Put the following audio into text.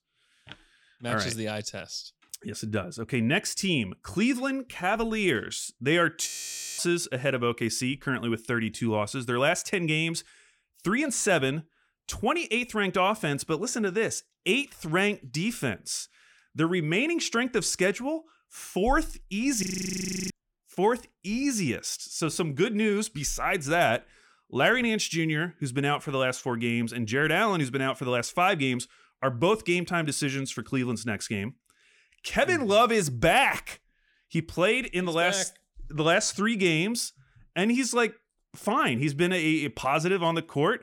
Matches right. the eye test. Yes, it does. Okay, next team, Cleveland Cavaliers. They are two losses ahead of OKC currently with 32 losses their last 10 games, 3 and 7, 28th ranked offense, but listen to this, 8th ranked defense. Their remaining strength of schedule, fourth easiest fourth easiest so some good news besides that Larry Nance Jr who's been out for the last four games and Jared Allen who's been out for the last five games are both game time decisions for Cleveland's next game Kevin Love is back he played in he's the last back. the last three games and he's like fine he's been a, a positive on the court